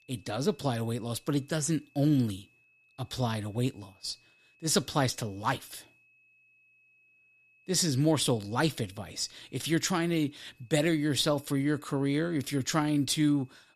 It does apply to weight loss, but it doesn't only apply to weight loss. This applies to life. This is more so life advice. If you're trying to better yourself for your career, if you're trying to